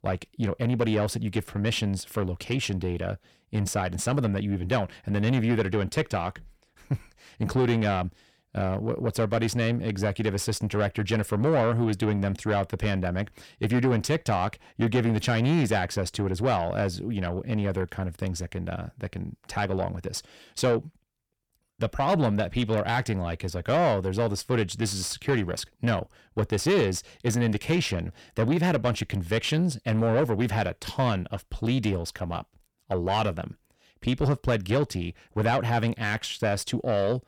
like, you know, anybody else that you give permissions for location data inside and some of them that you even don't. And then any of you that are doing TikTok, including um, uh, what's our buddy's name, Executive Assistant Director Jennifer Moore, who was doing them throughout the pandemic. If you're doing TikTok, you're giving the Chinese access to it as well as you know, any other kind of things that can uh, that can tag along with this. So the problem that people are acting like is like, oh, there's all this footage. This is a security risk. No, what this is, is an indication that we've had a bunch of convictions. And moreover, we've had a ton of plea deals come up, a lot of them. People have pled guilty without having access to all